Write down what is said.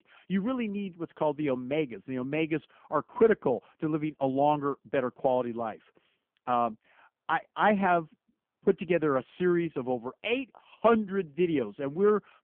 You really need what's called the omegas. And The omegas are critical to living a longer, better quality life. Uh, I I have. Put together, a series of over 800 videos, and we're